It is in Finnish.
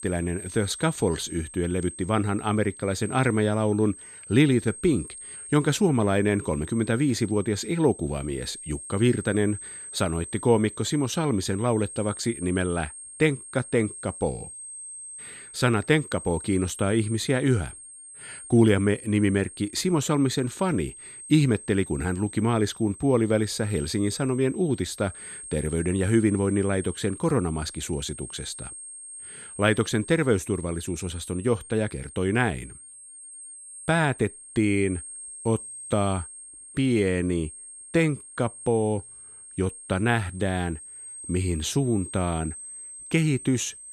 The scaffolds yhtye levytti vanhan amerikkalaisen armeijalaulun Lily the Pink, jonka suomalainen 35-vuotias elokuvamies Jukka Virtanen sanoitti koomikko Simo Salmisen laulettavaksi nimellä Tenkka Tenkka Sana Tenkka kiinnostaa ihmisiä yhä. Kuulijamme nimimerkki Simo Salmisen fani ihmetteli, kun hän luki maaliskuun puolivälissä Helsingin Sanomien uutista Terveyden ja hyvinvoinnin laitoksen koronamaskisuosituksesta. Laitoksen terveysturvallisuusosaston johtaja kertoi näin. Päätettiin ottaa pieni tenkkapoo, jotta nähdään, mihin suuntaan kehitys